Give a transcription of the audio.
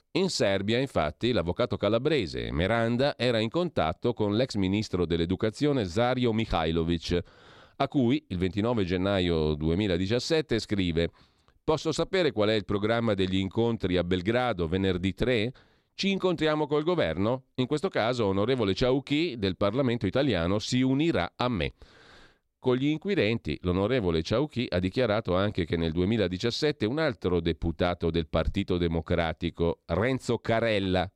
In Serbia, infatti, l'avvocato calabrese Miranda era in contatto con l'ex ministro dell'educazione Zario Mikhailovic. A cui il 29 gennaio 2017 scrive. Posso sapere qual è il programma degli incontri a Belgrado venerdì 3? Ci incontriamo col governo? In questo caso l'onorevole Ciauchi del Parlamento italiano si unirà a me. Con gli inquirenti l'onorevole Ciauchi ha dichiarato anche che nel 2017 un altro deputato del Partito Democratico, Renzo Carella,